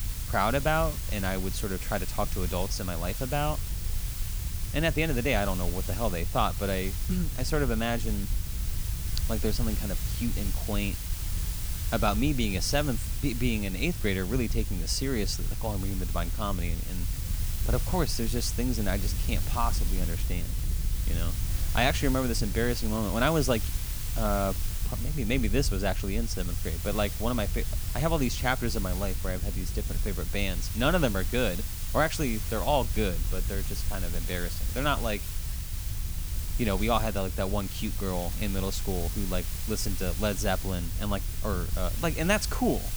proud about, and I would sort of try to talk to adults in my life about. And at the end of the day, I don't know what the hell they thought, but I, I sort of imagine, like there's something kind of cute and quaint about me being a seventh, be, being an eighth grader, really taking this seriously. Like, oh, I'm reading the Divine Comedy, and, and but of course, there's just things that I just can't possibly understand. You know, I actually remember this embarrassing moment when I was like, uh, maybe maybe this was actually in seventh grade, but like one of my, fa- I have all these chapters of my life where I've had these different favorite bands. None of them are good. Or actually, they're all good, but they're just kind of embarrassing. They're not like, you know, we all had that, like that one cute girl in middle school who like listened to Led Zeppelin and like, or uh, like, and that's cool.